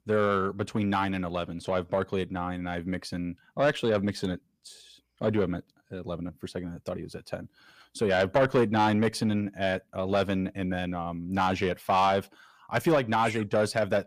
they're between nine and eleven. So I have Barkley at nine, and I have Mixon. Oh, actually, I actually have Mixon at oh, I do have him at eleven for a second; I thought he was at ten. So yeah, I have Barkley at nine, Mixon at eleven, and then um Najee at five. I feel like Najee does have that